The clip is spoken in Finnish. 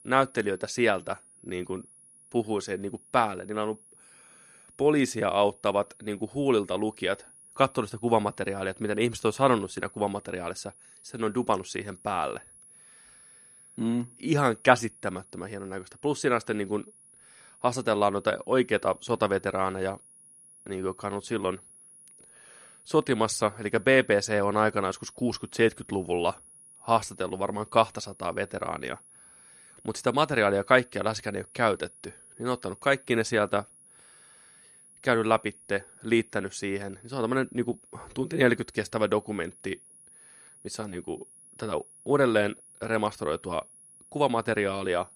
näyttelijöitä sieltä puhua päälle. Niin on poliisia auttavat huulilta lukijat katsonut sitä kuvamateriaalia, että miten ihmiset on sanonut siinä kuvamateriaalissa, se on dupannut siihen päälle. Mm. Ihan käsittämättömän hieno näköistä. Plus siinä sitten niin haastatellaan noita oikeita sotaveteraaneja, niin jotka on ollut silloin sotimassa. Eli BBC on aikana joskus 60-70-luvulla haastatellut varmaan 200 veteraania. Mutta sitä materiaalia kaikkia läskään ei ole käytetty. Niin on ottanut kaikki ne sieltä, käynyt läpitte, liittänyt siihen. Se on tämmöinen tunti niinku, 40 kestävä dokumentti, missä on niinku, tätä uudelleen remasteroitua kuvamateriaalia